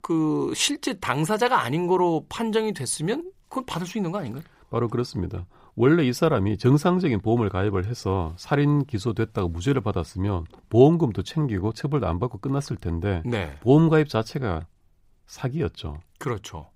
그 실제 당사자가 아닌 거로 판정이 됐으면 그걸 받을 수 있는 거 아닌가요? 바로 그렇습니다. 원래 이 사람이 정상적인 보험을 가입을 해서 살인 기소됐다고 무죄를 받았으면 보험금도 챙기고 처벌도 안 받고 끝났을 텐데, 네. 보험 가입 자체가 사기였죠. 그렇죠.